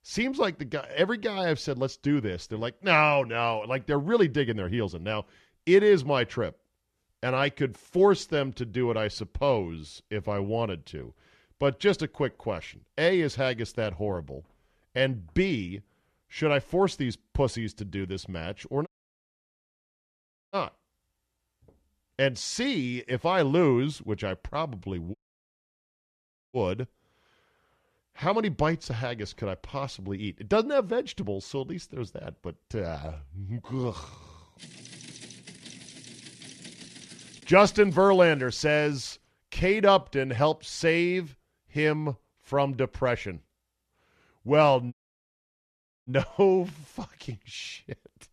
Seems like the guy, Every guy I've said, "Let's do this." They're like, "No, no!" Like they're really digging their heels in. Now it is my trip, and I could force them to do it. I suppose if I wanted to. But just a quick question. A, is Haggis that horrible? And B, should I force these pussies to do this match or not? And C, if I lose, which I probably would, how many bites of Haggis could I possibly eat? It doesn't have vegetables, so at least there's that. But, uh,. Ugh. Justin Verlander says Kate Upton helped save him from depression. Well, no fucking shit.